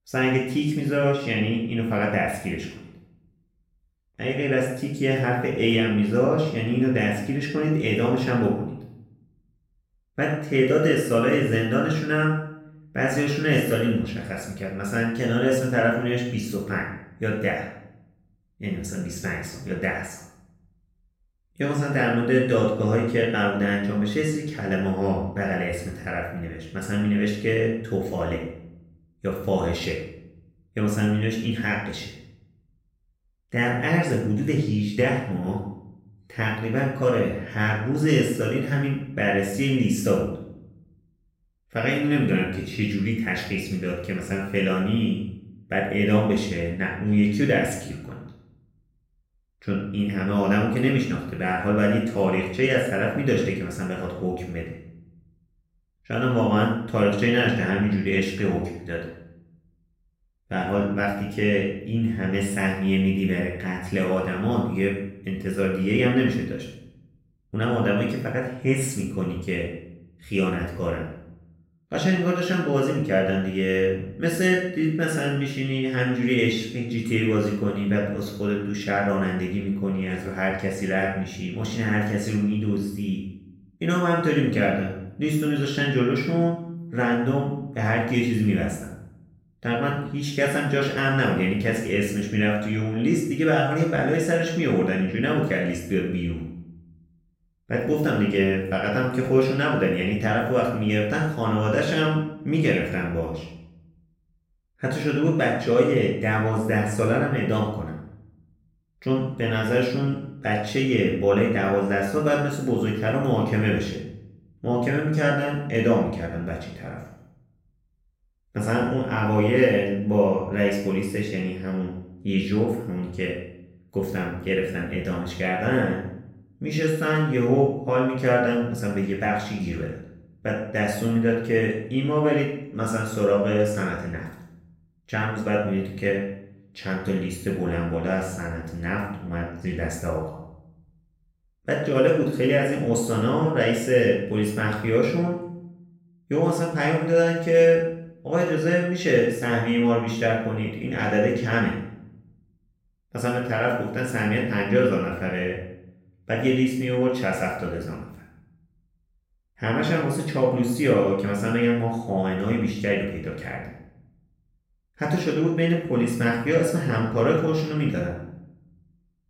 مثلا اگه تیک می زاش یعنی اینو فقط دستگیرش کنید اگه غیر از تیک حرف ای میذاش یعنی رو دستگیرش کنید اعدامش هم بکنید و تعداد سالای زندانشون هم بعضی هاشون استالین مشخص میکرد مثلا کنار اسم طرف مینوش 25 یا ده یعنی مثلا 25 سال یا 10 سال یا مثلا در مورد دادگاه هایی که قرار بود انجام بشه سری کلمه ها بغل اسم طرف مینوش مثلا مینوش که توفاله یا فاحشه یا مثلا مینوش این حقشه در عرض حدود 18 ماه تقریبا کار هر روز استالین همین بررسی لیستا بود فقط اینو نمیدونم که چه جوری تشخیص میداد که مثلا فلانی بعد اعدام بشه نه اون یکی رو دستگیر کنید چون این همه آدمو که نمیشناخته به هر حال بعد یه تاریخچه از طرف میداشته که مثلا بخواد حکم بده شاید واقعا تاریخچه نداشته همینجوری عشقی حکم میداده بر حال وقتی که این همه سهمیه میدی برای قتل آدما دیگه انتظار دیگه هم نمیشه داشت اونم آدمایی که فقط حس میکنی که خیانت کارن قشنگ انگار داشتن بازی میکردن دیگه مثل دیدید مثلا میشینی همینجوری عشقی جی تی ای بازی کنی بعد واس خودت تو شهر رانندگی میکنی از رو هر کسی رد میشی ماشین هر کسی رو میدوزدی اینا هم همطوری میکردن لیستو میذاشتن جلوشون رندوم به هر کی یه چیزی میبستن تقریبا هیچ کس هم جاش امن نبود یعنی کسی که اسمش میرفت توی اون لیست دیگه به هر یه بلای سرش می اینجوری نبود که لیست بیاد بیرون بعد گفتم دیگه فقط هم که خودشون نبودن یعنی طرف وقت میگرفتن خانوادهش هم میگرفتن باش حتی شده بود بچه های دوازده ساله هم اعدام کنن چون به نظرشون بچه بالای دوازده سال بعد مثل بزرگتر و محاکمه بشه محاکمه میکردن اعدام میکردن بچه طرف. مثلا اون اوایل با رئیس پلیسش یعنی همون یجوف همونی که گفتم گرفتن ادامش کردن میشستن یهو حال میکردن مثلا به یه بخشی گیر بدن بعد دستور میداد که ایما برید مثلا سراغ صنعت نفت چند روز بعد میدید می که چند تا لیست بلند بالا از صنعت نفت اومد زیر دست آقا بعد جالب بود خیلی از این استانا رئیس پلیس مخفیهاشون یهو یه مثلا پیام میدادن که آقا اجازه میشه سهمیه ما رو بیشتر کنید این عدد کمه مثلا به طرف گفتن سهمیه 50 هزار نفره بعد یه لیست میورد چه هزار نفر همش هم واسه چابلوسی ها که مثلا بگن ما خائنای بیشتری رو پیدا کردیم حتی شده بود بین پلیس مخفیا اسم همکارای خودشون رو میدادن